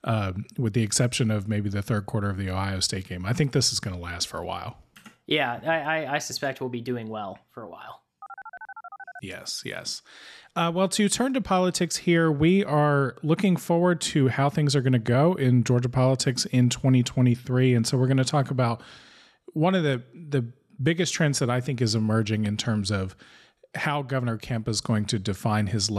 uh, with the exception of maybe the third quarter of the Ohio State game, I think this is going to last for a while. Yeah, I, I suspect we'll be doing well for a while. Yes. Yes. Uh, well, to turn to politics here, we are looking forward to how things are going to go in Georgia politics in 2023. And so we're going to talk about one of the, the biggest trends that I think is emerging in terms of how Governor Kemp is going to define his